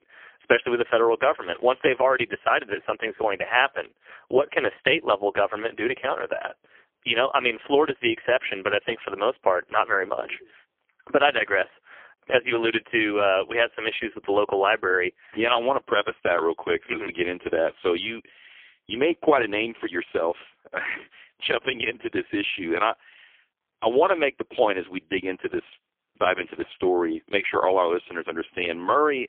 especially with the federal government. Once they've already decided that something's going to happen, what can a state level government do to counter that? You know, I mean, Florida's the exception, but I think for the most part, not very much. But I digress. As you alluded to, uh, we had some issues with the local library. Yeah, and I want to preface that real quick as mm-hmm. we get into that. So you. You made quite a name for yourself jumping into this issue, and i I want to make the point as we dig into this, dive into this story, make sure all our listeners understand. Murray